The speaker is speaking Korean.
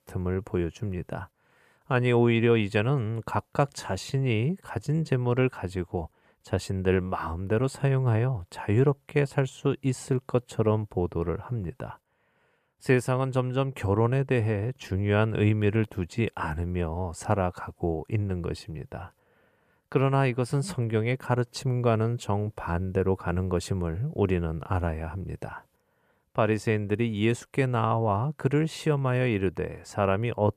보여 줍니다. 아니 오히려 이제는 각각 자신이 가진 재물을 가지고 자신들 마음대로 사용하여 자유롭게 살수 있을 것 처럼 보도를 합니다. 세상은 점점 결혼에 대해 중요한 의미를 두지 않으며 살아가고 있는 것입니다. 그러나 이것은 성경의 가르침과는 정반대로 가는 것임을 우리는 알아야 합니다. 파리세인들이 예수께 나와 그를 시험하여 이르되 사람이